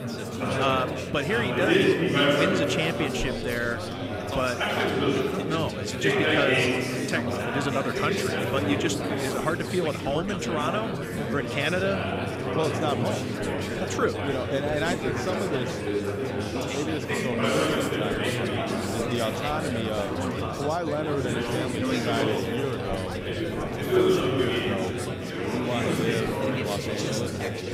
but here he does—he he wins a championship there. But I don't know—is it just because tech? Well, it is another country, but you just—is it hard to feel at home in Toronto or in Canada? Well, it's not home. Well, true. You know, and and I think some of this, and maybe this gets overlooked sometimes, is the autonomy of if Kawhi Leonard and his family decided a year ago or two years ago. That we want to live in Los Angeles, and